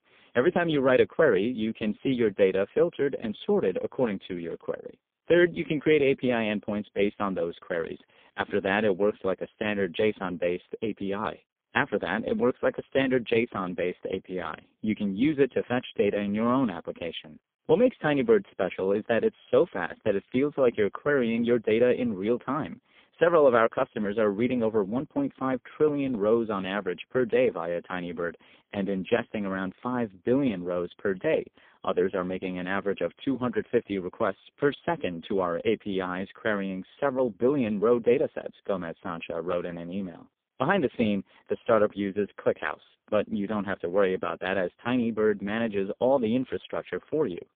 Every time you write a query, you can see your data filtered and sorted according to your query. Third, you can create API endpoints based on those queries. After that, it works like a standard JSON-based API. After that, it works like a standard JSON-based API. You can use it to fetch data in your own application. What makes TinyBird special is that it's so fast that it feels like you're querying your data in real time. Several of our customers are reading over 1.5 trillion rows on average per day via TinyBird and ingesting around 5 billion rows per day. Others are making an average of 250 requests per second to our APIs querying several billion row datasets, Gomez Sancha wrote in an email. Behind the scene, the startup uses ClickHouse, but you don't have to worry about that as TinyBird manages all the infrastructure for you.